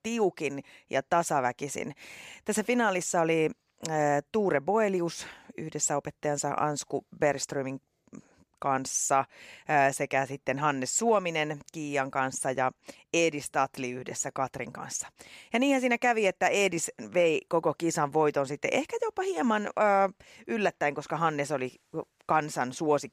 tiukin ja tasaväkisin. Tässä finaalissa oli äh, Tuure Boelius yhdessä opettajansa Ansku Berströmin kanssa, sekä sitten Hannes Suominen Kiian kanssa ja Edis Tatli yhdessä Katrin kanssa. Ja niinhän siinä kävi, että Edis vei koko kisan voiton sitten ehkä jopa hieman ö, yllättäen, koska Hannes oli kansan